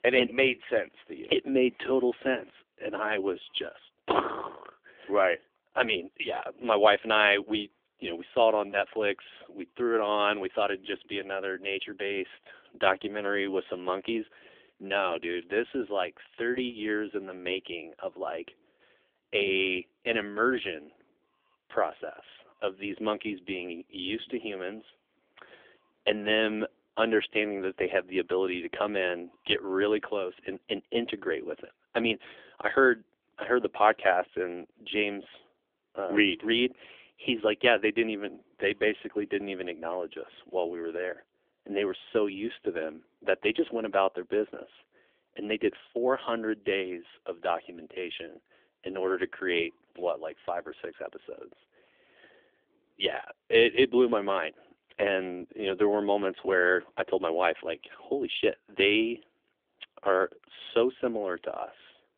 and it and made sense to you it made total sense and i was just right i mean yeah my wife and i we you know we saw it on netflix we threw it on we thought it'd just be another nature-based documentary with some monkeys no dude this is like 30 years in the making of like a an immersion process of these monkeys being used to humans and then Understanding that they have the ability to come in, get really close, and, and integrate with them. I mean, I heard I heard the podcast, and James uh, Reed. Reed, he's like, Yeah, they didn't even, they basically didn't even acknowledge us while we were there. And they were so used to them that they just went about their business. And they did 400 days of documentation in order to create what, like five or six episodes. Yeah, it, it blew my mind. And you know there were moments where I told my wife, like, "Holy shit, they are so similar to us